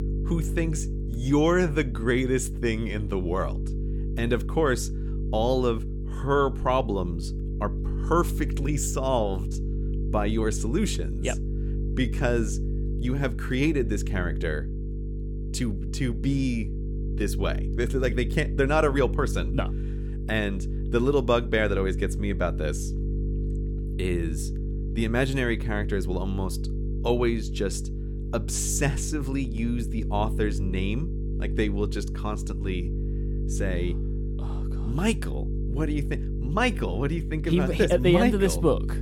who thinks you're the greatest thing in the world and of course all of her problems are perfectly solved by your solutions yep. because you have created this character, to, to be this way. Like they can't; they're not a real person. No. And the little bugbear that always gets me about this is the imaginary characters will almost always just obsessively use the author's name. Like they will just constantly say, oh, oh God. "Michael, what do you think? Michael, what do you think about he, he, at this?" At the Michael, end of this book,